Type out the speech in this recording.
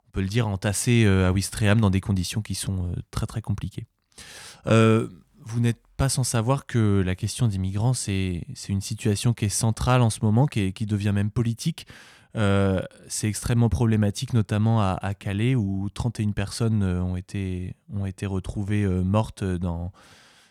on peut le dire, entassé à Wistreham dans des conditions qui sont très très compliquées. Euh, vous n'êtes pas sans savoir que la question des migrants, c'est, c'est une situation qui est centrale en ce moment, qui, est, qui devient même politique. Euh, c'est extrêmement problématique, notamment à, à Calais, où 31 personnes ont été, ont été retrouvées mortes dans,